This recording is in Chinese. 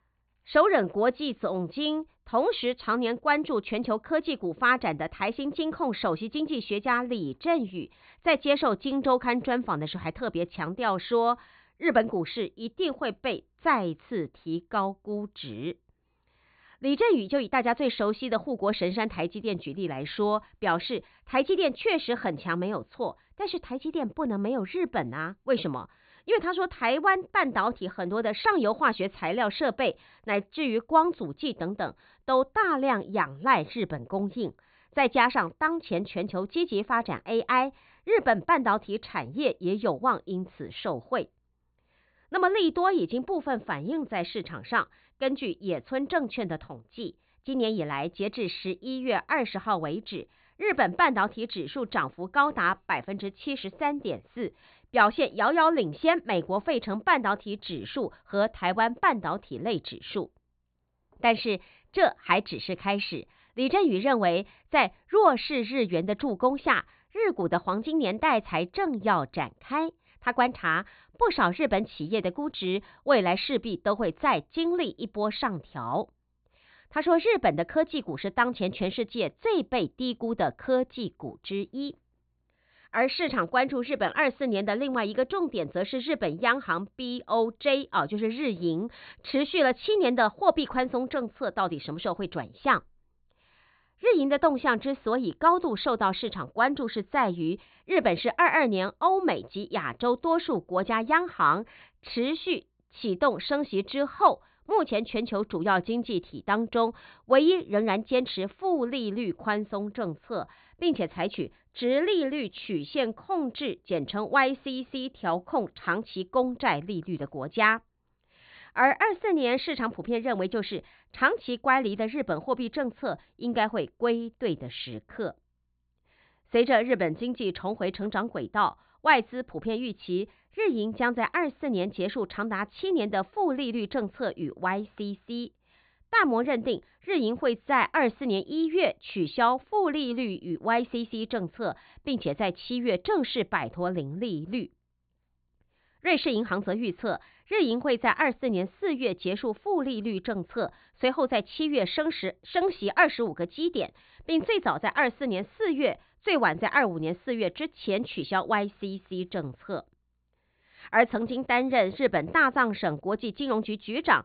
首任国际总经，同时常年关注全球科技股发展的台新金控首席经济学家李振宇，在接受《金周刊》专访的时候，还特别强调说，日本股市一定会被再次提高估值。李振宇就以大家最熟悉的护国神山台积电举例来说，表示台积电确实很强，没有错。但是台积电不能没有日本啊？为什么？因为他说，台湾半导体很多的上游化学材料、设备，乃至于光阻剂等等，都大量仰赖日本供应。再加上当前全球积极发展 AI，日本半导体产业也有望因此受惠。那么利多已经部分反映在市场上。根据野村证券的统计，今年以来截至十一月二十号为止，日本半导体指数涨幅高达百分之七十三点四，表现遥遥领先美国费城半导体指数和台湾半导体类指数。但是这还只是开始。李振宇认为，在弱势日元的助攻下，日股的黄金年代才正要展开。他观察不少日本企业的估值，未来势必都会再经历一波上调。他说，日本的科技股是当前全世界最被低估的科技股之一。而市场关注日本二四年的另外一个重点，则是日本央行 BOJ 啊，就是日银，持续了七年的货币宽松政策，到底什么时候会转向？日银的动向之所以高度受到市场关注，是在于日本是二二年欧美及亚洲多数国家央行持续启动升息之后，目前全球主要经济体当中唯一仍然坚持负利率宽松政策，并且采取直利率曲线控制（简称 YCC） 调控长期公债利率的国家。而二四年，市场普遍认为，就是长期乖离的日本货币政策应该会归队的时刻。随着日本经济重回成长轨道，外资普遍预期日银将在二四年结束长达七年的负利率政策与 YCC。大摩认定，日银会在二四年一月取消负利率与 YCC 政策，并且在七月正式摆脱零利率。瑞士银行则预测，日银会在二四年四月结束负利率政策，随后在七月升十升息二十五个基点，并最早在二四年四月，最晚在二五年四月之前取消 YCC 政策。而曾经担任日本大藏省国际金融局局长